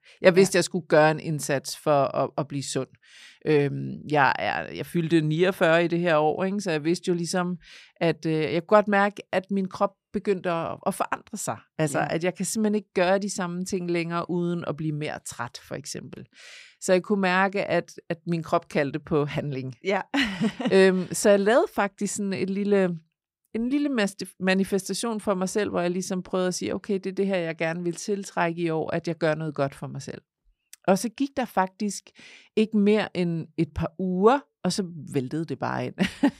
jeg vidste, at ja. jeg skulle gøre en indsats for at, at blive sund. Øhm, jeg, jeg, jeg fyldte 49 i det her år, ikke? så jeg vidste jo ligesom, at øh, jeg kunne godt mærke, at min krop begyndte at, at forandre sig. Altså, ja. At jeg kan simpelthen ikke gøre de samme ting længere, uden at blive mere træt, for eksempel. Så jeg kunne mærke, at, at min krop kaldte på handling. Ja. øhm, så jeg lavede faktisk sådan et lille... En lille manifestation for mig selv, hvor jeg ligesom prøvede at sige, okay, det er det her, jeg gerne vil tiltrække i år, at jeg gør noget godt for mig selv. Og så gik der faktisk ikke mere end et par uger, og så væltede det bare ind